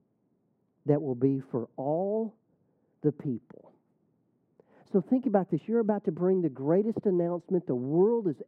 that will be for all the people. So think about this. You're about to bring the greatest announcement the world has